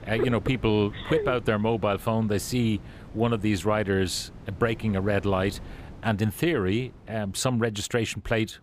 uh, you know, people whip out their mobile phone, they see one of these riders breaking a red light. And in theory, um, some registration plate